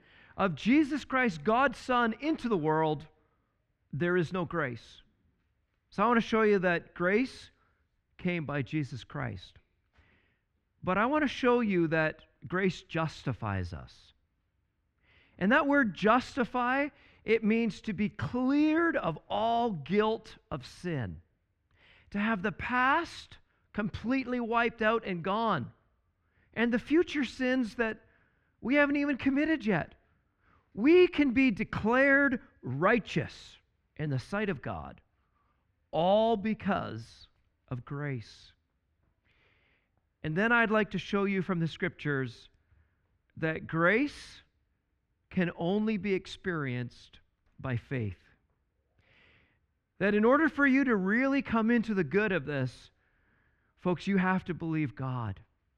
of Jesus Christ, God's Son, into the world, there is no grace. So I want to show you that grace came by Jesus Christ. But I want to show you that grace justifies us. And that word justify, it means to be cleared of all guilt of sin. To have the past completely wiped out and gone. And the future sins that we haven't even committed yet. We can be declared righteous in the sight of God, all because of grace. And then I'd like to show you from the scriptures that grace. Can only be experienced by faith. That in order for you to really come into the good of this, folks, you have to believe God.